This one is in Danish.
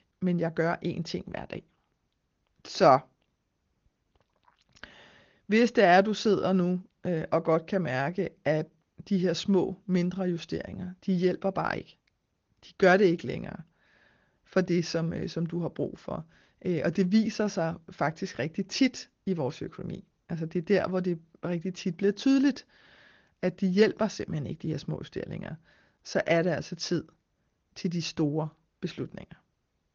men jeg gør én ting hver dag. Så hvis det er, at du sidder nu og godt kan mærke, at de her små, mindre justeringer, de hjælper bare ikke. De gør det ikke længere for det, som, som du har brug for. Og det viser sig faktisk rigtig tit i vores økonomi. Altså det er der, hvor det rigtig tit bliver tydeligt, at de hjælper simpelthen ikke de her små stillinger, Så er det altså tid til de store beslutninger.